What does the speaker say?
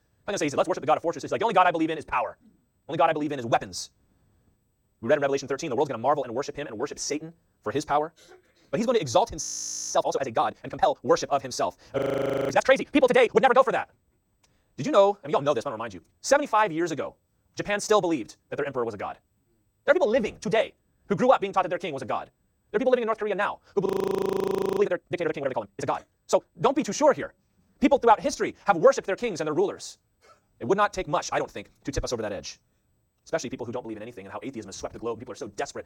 not going to say he said, let's worship the god of fortresses. He's like the only god I believe in is power. The Only god I believe in is weapons. We read in Revelation 13, the world's going to marvel and worship him and worship Satan for his power. But he's going to exalt himself also as a god and compel worship of himself. And we say, that's crazy. People today would never go for that. Did you know? I mean, y'all know this, but I'm going to remind you. 75 years ago, Japan still believed that their emperor was a god. There are people living today. Who grew up being taught that their king was a god? There are people living in North Korea now who believe that their dictator, their king, whatever they call him, is a god. So don't be too sure here. People throughout history have worshiped their kings and their rulers. It would not take much, I don't think, to tip us over that edge. Especially people who don't believe in anything and how atheism has swept the globe, and people are so desperate